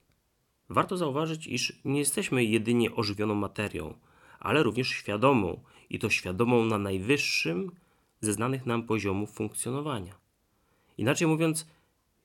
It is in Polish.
Warto zauważyć, iż nie jesteśmy jedynie ożywioną materią, ale również świadomą i to świadomą na najwyższym ze znanych nam poziomów funkcjonowania. Inaczej mówiąc,